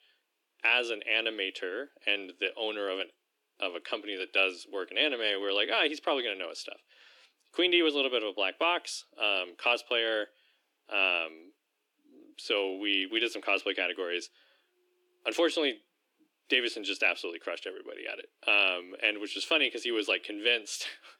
as an animator and the owner of an of a company that does work in anime we're like ah oh, he's probably going to know his stuff queen d was a little bit of a black box um, cosplayer um, so we we did some cosplay categories unfortunately davidson just absolutely crushed everybody at it um, and which was funny because he was like convinced